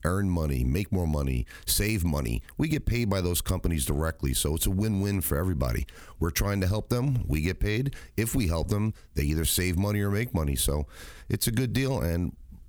earn money, make more money, save money, we get paid by those companies directly. So it's a win win for everybody. We're trying to help them. We get paid. If we help them, they either save money or make money. So it's a good deal. And